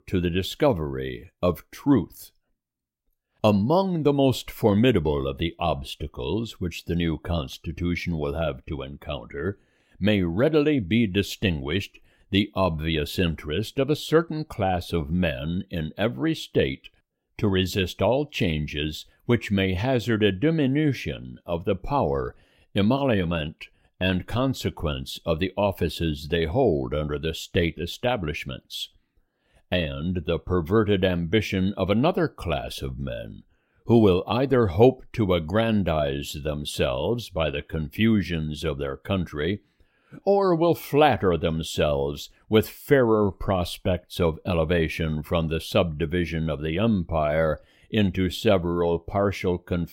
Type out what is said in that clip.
to the discovery of truth. Among the most formidable of the obstacles which the new Constitution will have to encounter, may readily be distinguished the obvious interest of a certain class of men in every State to resist all changes which may hazard a diminution of the power emolument and consequence of the offices they hold under the state establishments, and the perverted ambition of another class of men, who will either hope to aggrandize themselves by the confusions of their country, or will flatter themselves with fairer prospects of elevation from the subdivision of the empire into several partial